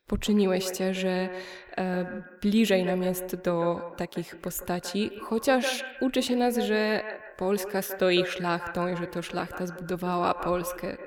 poczyniłyście, że e, bliżej nam jest do takich postaci, chociaż uczy się nas, że Polska stoi szlachtą i że to szlachta zbudowała Polskę,